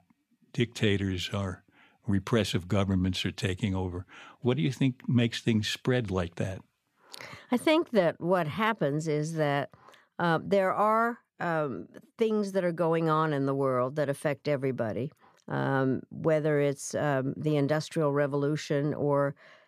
dictators are repressive governments are taking over. What do you think makes things spread like that? I think that what happens is that uh, there are um, things that are going on in the world that affect everybody, um, whether it's um, the industrial revolution or.